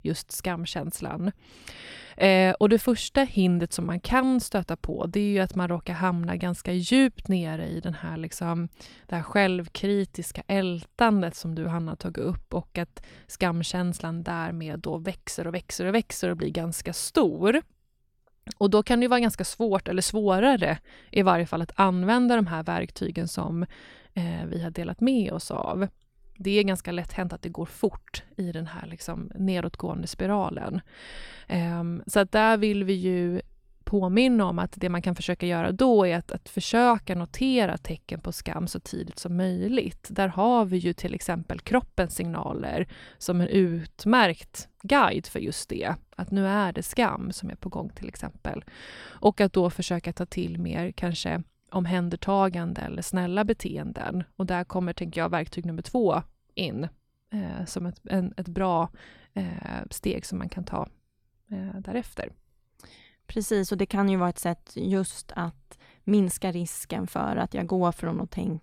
just skamkänslan. Eh, och Det första hindret som man kan stöta på det är ju att man råkar hamna ganska djupt nere i den här, liksom, det här självkritiska ältandet som du, Hanna, tog tagit upp och att skamkänslan därmed då växer och växer och växer och blir ganska stor. Och Då kan det vara ganska svårt, eller svårare i varje fall, att använda de här verktygen som eh, vi har delat med oss av. Det är ganska lätt hänt att det går fort i den här liksom nedåtgående spiralen. Um, så att där vill vi ju påminna om att det man kan försöka göra då är att, att försöka notera tecken på skam så tidigt som möjligt. Där har vi ju till exempel kroppens signaler som en utmärkt guide för just det. Att nu är det skam som är på gång, till exempel. Och att då försöka ta till mer kanske omhändertagande eller snälla beteenden. Och där kommer, tänker jag, verktyg nummer två in, eh, som ett, en, ett bra eh, steg som man kan ta eh, därefter. Precis, och det kan ju vara ett sätt just att minska risken för att jag går från att